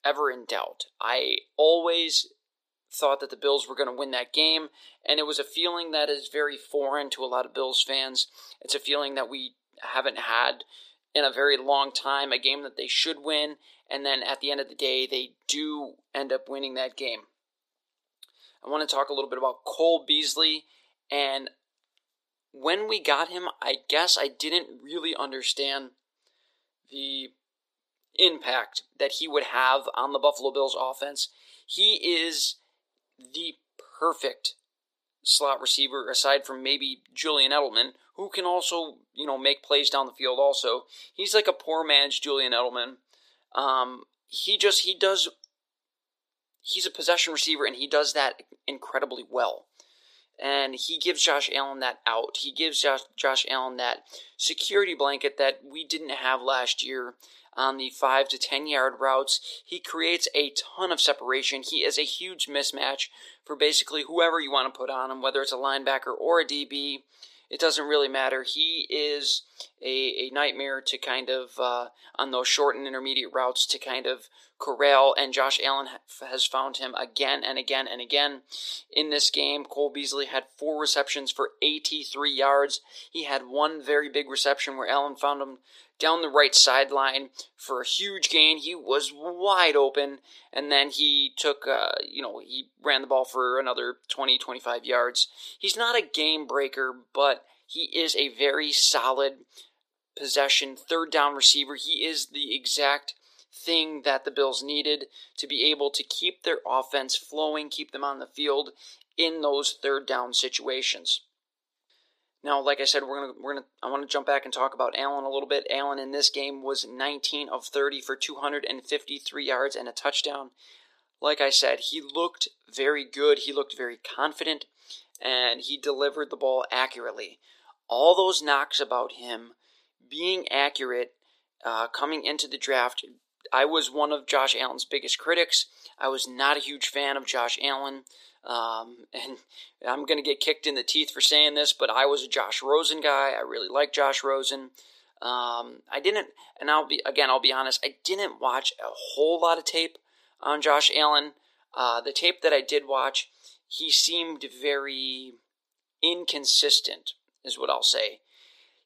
ever in doubt. I always thought that the Bills were going to win that game, and it was a feeling that is very foreign to a lot of Bills fans. It's a feeling that we haven't had in a very long time a game that they should win, and then at the end of the day, they do end up winning that game. I want to talk a little bit about Cole Beasley and when we got him i guess i didn't really understand the impact that he would have on the buffalo bills offense he is the perfect slot receiver aside from maybe julian edelman who can also you know make plays down the field also he's like a poor man's julian edelman um, he just he does he's a possession receiver and he does that incredibly well and he gives Josh Allen that out. He gives Josh Josh Allen that security blanket that we didn't have last year on the five to ten yard routes. He creates a ton of separation. He is a huge mismatch for basically whoever you want to put on him, whether it's a linebacker or a DB. It doesn't really matter. He is a, a nightmare to kind of uh, on those short and intermediate routes to kind of. Corral and Josh Allen has found him again and again and again in this game. Cole Beasley had four receptions for 83 yards. He had one very big reception where Allen found him down the right sideline for a huge gain. He was wide open and then he took, uh, you know, he ran the ball for another 20, 25 yards. He's not a game breaker, but he is a very solid possession third down receiver. He is the exact thing that the Bills needed to be able to keep their offense flowing, keep them on the field in those third down situations. Now, like I said, we're gonna we're gonna I want to jump back and talk about Allen a little bit. Allen in this game was 19 of 30 for 253 yards and a touchdown. Like I said, he looked very good. He looked very confident and he delivered the ball accurately. All those knocks about him being accurate uh, coming into the draft I was one of Josh Allen's biggest critics. I was not a huge fan of Josh Allen, um, and I'm going to get kicked in the teeth for saying this, but I was a Josh Rosen guy. I really liked Josh Rosen. Um, I didn't, and I'll be again. I'll be honest. I didn't watch a whole lot of tape on Josh Allen. Uh, the tape that I did watch, he seemed very inconsistent, is what I'll say.